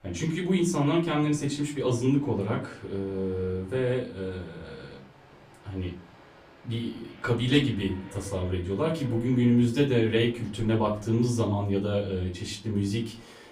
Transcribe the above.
çünkü bu insanlar kendilerini seçilmiş... ...bir azınlık olarak... E, ...ve... E, ...hani bir kabile gibi... ...tasavvur ediyorlar ki bugün günümüzde de... rave kültürüne baktığımız zaman ya da... E, ...çeşitli müzik...